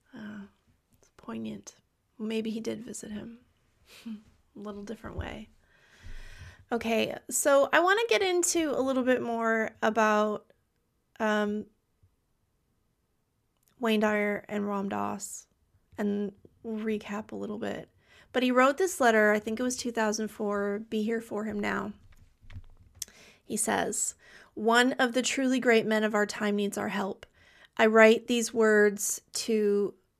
poignant. Maybe he did visit him, a little different way. Okay, so I want to get into a little bit more about um, Wayne Dyer and Ram Dass, and we'll recap a little bit. But he wrote this letter. I think it was 2004. Be here for him now. He says, "One of the truly great men of our time needs our help. I write these words to."